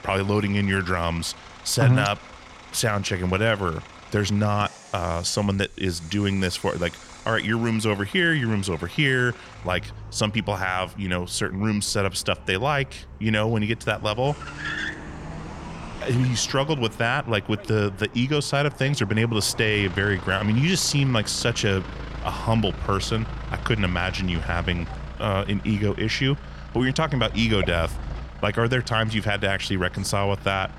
probably loading in your drums setting mm-hmm. up sound checking whatever there's not uh, someone that is doing this for like, all right, your room's over here, your room's over here. Like, some people have you know certain rooms set up, stuff they like. You know, when you get to that level, have you struggled with that, like with the the ego side of things, or been able to stay very ground? I mean, you just seem like such a a humble person. I couldn't imagine you having uh, an ego issue. But when you're talking about ego death, like, are there times you've had to actually reconcile with that